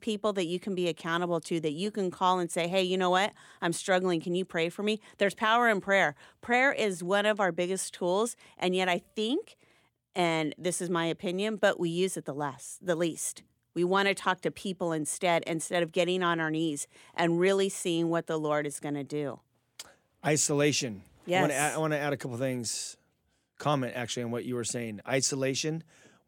people that you can be accountable to that you can call and say, "Hey, you know what? I'm struggling. Can you pray for me?" There's power in prayer. Prayer is one of our biggest tools, and yet I think and this is my opinion, but we use it the less, the least. We want to talk to people instead, instead of getting on our knees and really seeing what the Lord is going to do. Isolation. Yes. I want to add, want to add a couple things, comment actually on what you were saying. Isolation,